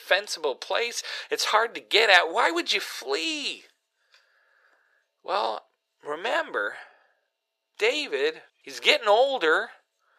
place. It's hard to get at. Why would you flee? Well, remember, David, he's getting older,